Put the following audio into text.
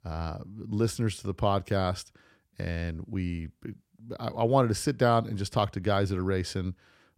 listeners to the podcast, and we, I, I wanted to sit down and just talk to guys that are racing.